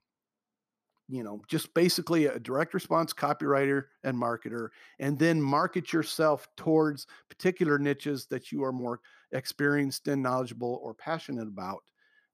you know just basically a direct response copywriter and marketer and then market yourself towards particular niches that you are more experienced and knowledgeable or passionate about